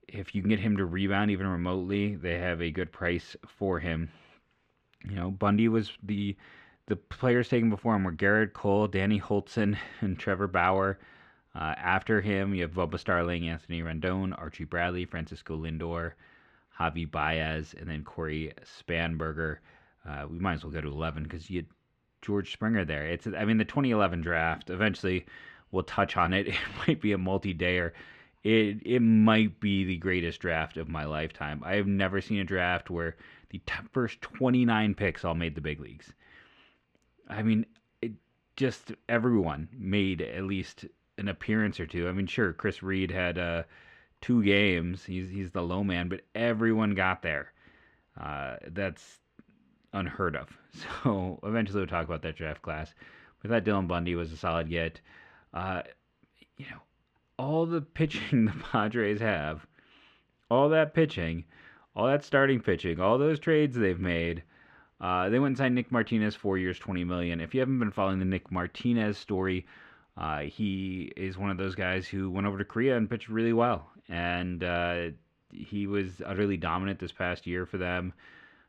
if you can get him to rebound even remotely, they have a good price for him. You know Bundy was the the players taken before him were Garrett Cole, Danny Holton, and Trevor Bauer. uh After him, you have bubba Starling, Anthony Rendon, Archie Bradley, Francisco Lindor, Javi Baez, and then Corey Spanberger. Uh, we might as well go to eleven because you, had George Springer. There, it's. I mean, the twenty eleven draft. Eventually, we'll touch on it. It might be a multi day or it. It might be the greatest draft of my lifetime. I have never seen a draft where the t- first twenty nine picks all made the big leagues. I mean, it just everyone made at least an appearance or two. I mean, sure, Chris Reed had uh, two games. He's he's the low man, but everyone got there. Uh, that's. Unheard of. So eventually we'll talk about that draft class. But that Dylan Bundy was a solid. Get. uh you know, all the pitching the Padres have, all that pitching, all that starting pitching, all those trades they've made. Uh, they went and signed Nick Martinez, four years, twenty million. If you haven't been following the Nick Martinez story, uh, he is one of those guys who went over to Korea and pitched really well, and uh, he was utterly dominant this past year for them.